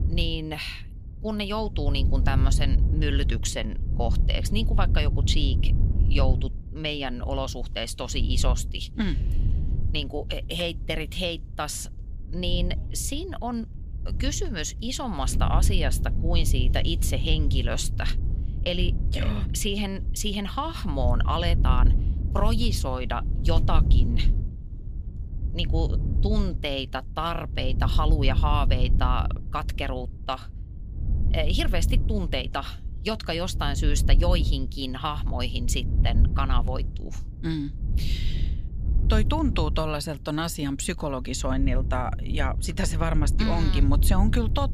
niin kun ne joutuu niin kuin tämmöisen myllytyksen kohteeksi, niin kuin vaikka joku tsiik joutu meidän olosuhteessa tosi isosti, mm. niin kuin heitterit heittas, niin siinä on kysymys isommasta asiasta kuin siitä itse henkilöstä. Eli siihen, siihen hahmoon aletaan projisoida jotakin, niin kuin tunteita, tarpeita, haluja, haaveita, katkeruutta. Hirveästi tunteita, jotka jostain syystä joihinkin hahmoihin sitten kanavoituu. Mm. Toi tuntuu tuollaiselta asian psykologisoinnilta ja sitä se varmasti onkin, mm. mutta se on kyllä